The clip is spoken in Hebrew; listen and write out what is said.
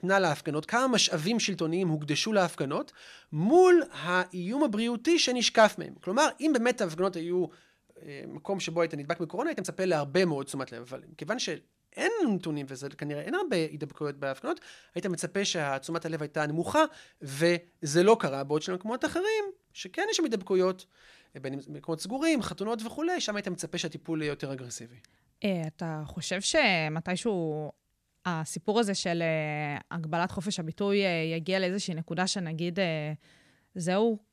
להפגנות, כמה משאבים שלטוניים הוקדשו להפגנות, מול האיום הבריאותי שנשקף מהם. כלומר, אם באמת ההפגנות היו uh, מקום שבו היית נדבק מקורונה, היית מצפה להרבה מאוד תשומת לב. אבל כיוון ש... אין נתונים, וזה כנראה, אין הרבה הידבקויות בהפגנות, היית מצפה שה... הלב הייתה נמוכה, וזה לא קרה, בעוד של מקומות אחרים, שכן יש שם הידבקויות, בין מקומות סגורים, חתונות וכולי, שם היית מצפה שהטיפול יהיה יותר אגרסיבי. אתה חושב שמתישהו הסיפור הזה של הגבלת חופש הביטוי יגיע לאיזושהי נקודה שנגיד, זהו,